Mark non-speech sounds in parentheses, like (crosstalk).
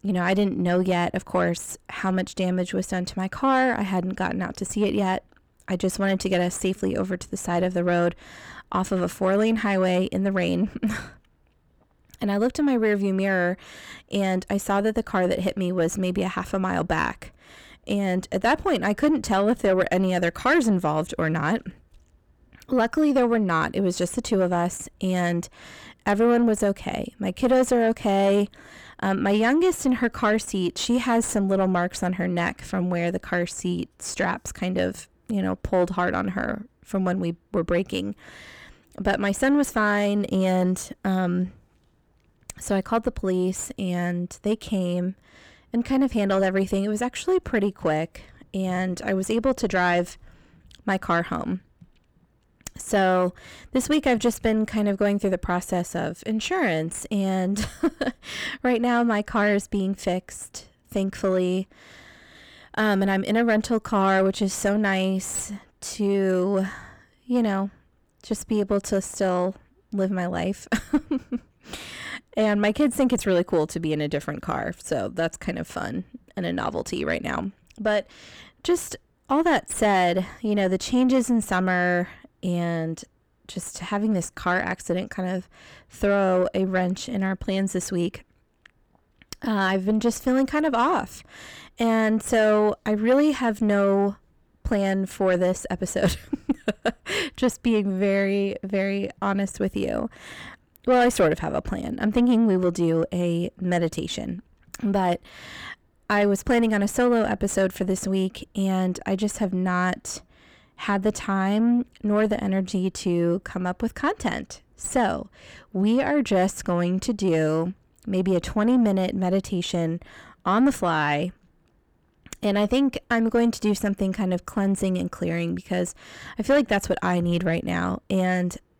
you know, I didn't know yet, of course, how much damage was done to my car. I hadn't gotten out to see it yet. I just wanted to get us safely over to the side of the road off of a four lane highway in the rain. (laughs) And I looked in my rearview mirror and I saw that the car that hit me was maybe a half a mile back. And at that point, I couldn't tell if there were any other cars involved or not. Luckily, there were not. It was just the two of us and everyone was okay. My kiddos are okay. Um, my youngest in her car seat, she has some little marks on her neck from where the car seat straps kind of, you know, pulled hard on her from when we were braking. But my son was fine and, um, so, I called the police and they came and kind of handled everything. It was actually pretty quick, and I was able to drive my car home. So, this week I've just been kind of going through the process of insurance, and (laughs) right now my car is being fixed, thankfully. Um, and I'm in a rental car, which is so nice to, you know, just be able to still live my life. (laughs) And my kids think it's really cool to be in a different car. So that's kind of fun and a novelty right now. But just all that said, you know, the changes in summer and just having this car accident kind of throw a wrench in our plans this week, uh, I've been just feeling kind of off. And so I really have no plan for this episode. (laughs) just being very, very honest with you. Well, I sort of have a plan. I'm thinking we will do a meditation. But I was planning on a solo episode for this week and I just have not had the time nor the energy to come up with content. So, we are just going to do maybe a 20-minute meditation on the fly. And I think I'm going to do something kind of cleansing and clearing because I feel like that's what I need right now and